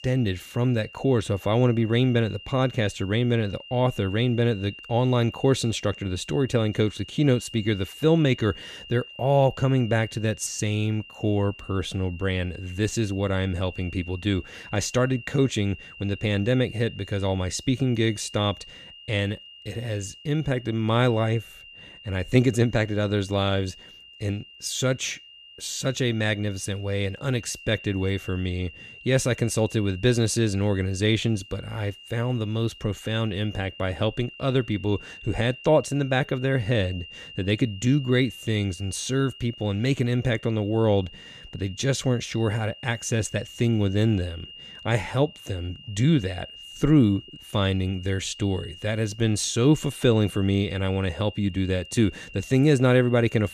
from that core so if i want to be rain bennett the podcaster rain bennett the author rain bennett the online course instructor the storytelling coach the keynote speaker the filmmaker they're all coming back to that same core personal brand this is what i'm helping people do i started coaching when the pandemic hit because all my speaking gigs stopped and it has impacted my life and i think it's impacted others lives in such such a magnificent way, an unexpected way for me. Yes, I consulted with businesses and organizations, but I found the most profound impact by helping other people who had thoughts in the back of their head that they could do great things and serve people and make an impact on the world, but they just weren't sure how to access that thing within them. I helped them do that through finding their story. That has been so fulfilling for me, and I want to help you do that too. The thing is, not everybody can